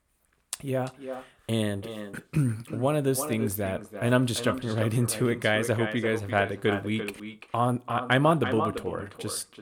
yeah. And one of those things that and I'm just jumping right into it guys. I hope you guys have had a good week. On I, I'm on the boba tour. Just